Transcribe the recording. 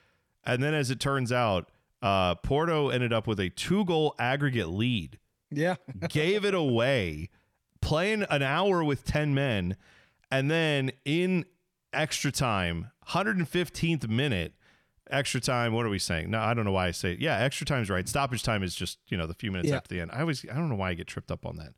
And then, as it turns out, uh, Porto ended up with a two goal aggregate lead. Yeah. gave it away, playing an hour with 10 men. And then in extra time, 115th minute, Extra time, what are we saying? No, I don't know why I say it. Yeah, extra time's right. Stoppage time is just, you know, the few minutes at yeah. the end. I always I don't know why I get tripped up on that.